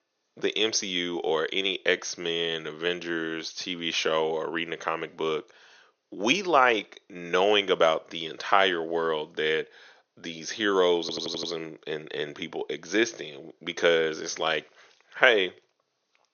the mcu or any x-men avengers tv show or reading a comic book we like knowing about the entire world that these heroes and, and and people existing because it's like hey